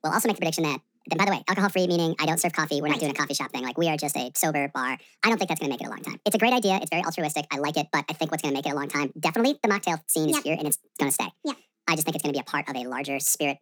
will also make the prediction that then by the way, alcohol-free meaning I don't serve coffee, we're not right. doing a coffee shop thing like we are just a sober bar i don't think that's going to make it a long time it's a great idea it's very altruistic i like it but i think what's going to make it a long time definitely the mocktail scene is yep. here and it's, it's going to stay yeah i just think it's going to be a part of a larger spirit